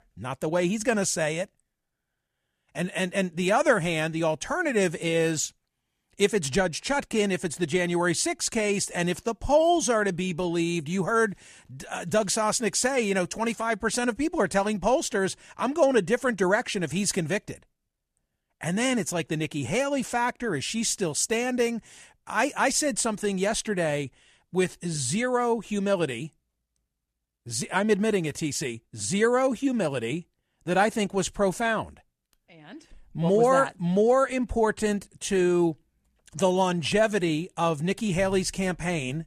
Not the way he's going to say it. And and and the other hand, the alternative is if it's Judge Chutkin, if it's the January 6th case, and if the polls are to be believed, you heard uh, Doug Sosnick say, you know, 25% of people are telling pollsters, I'm going a different direction if he's convicted. And then it's like the Nikki Haley factor. Is she still standing? I, I said something yesterday with zero humility. Z- I'm admitting it, TC, zero humility that I think was profound. And more, was more important to the longevity of Nikki Haley's campaign